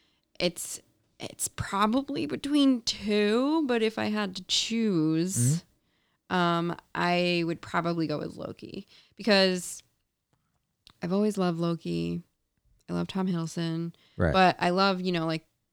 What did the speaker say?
it's it's probably between 2, but if I had to choose mm-hmm. um I would probably go with Loki because I've always loved Loki. I love Tom Hiddleston, right. but I love, you know, like